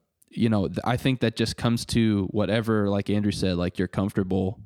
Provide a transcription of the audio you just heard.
you know, th- I think that just comes to whatever, like Andrew said, like you're comfortable,